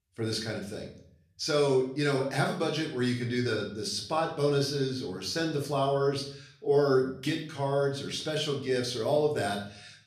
for this kind of thing so you know have a budget where you can do the the spot bonuses or send the flowers or get cards or special gifts or all of that